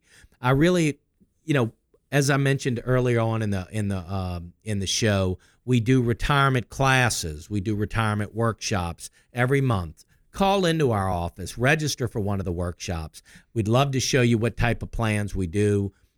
i really you know as i mentioned earlier on in the in the uh, in the show we do retirement classes we do retirement workshops every month call into our office register for one of the workshops we'd love to show you what type of plans we do uh,